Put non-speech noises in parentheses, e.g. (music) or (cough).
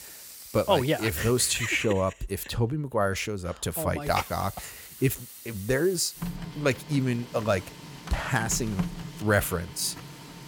But like, oh yeah, if those two show up, (laughs) if Toby Maguire shows up to fight oh Doc God. Ock, if if there's like even like passing reference